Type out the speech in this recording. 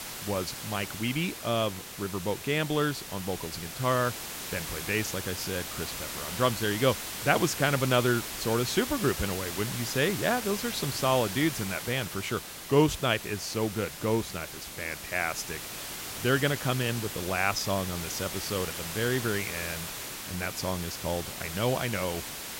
was Mike Weeby of Riverboat Gamblers on vocals and guitar. Ben played bass. Like I said, Chris Pfeffer on drums. There you go that was kind of another sort of super group in a way wouldn't you say yeah those are some solid dudes in that band for sure ghost knife is so good ghost knife is fantastic they're gonna come in with the last song on this episode at the very very end and that song is called i know i know